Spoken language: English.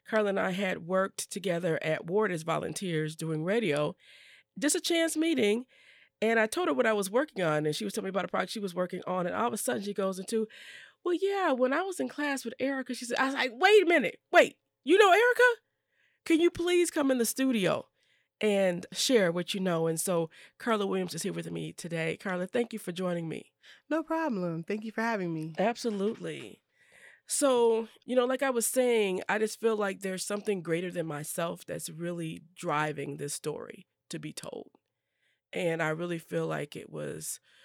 carla and i had worked together at ward as volunteers doing radio just a chance meeting and i told her what i was working on and she was telling me about a project she was working on and all of a sudden she goes into well yeah when i was in class with erica she said i was like wait a minute wait you know erica can you please come in the studio and share what you know? And so, Carla Williams is here with me today. Carla, thank you for joining me. No problem. Thank you for having me. Absolutely. So, you know, like I was saying, I just feel like there's something greater than myself that's really driving this story to be told. And I really feel like it was